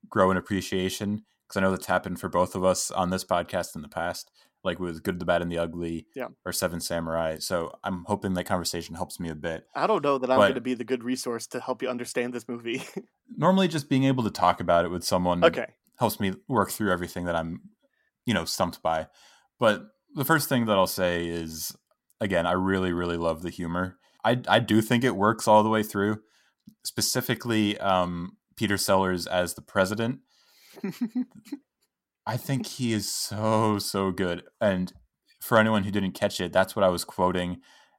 grow in appreciation because i know that's happened for both of us on this podcast in the past like with good the bad and the ugly yeah. or seven samurai so i'm hoping that conversation helps me a bit i don't know that but i'm going to be the good resource to help you understand this movie normally just being able to talk about it with someone okay. helps me work through everything that i'm you know stumped by but the first thing that i'll say is again i really really love the humor i, I do think it works all the way through specifically um, peter sellers as the president I think he is so, so good. And for anyone who didn't catch it, that's what I was quoting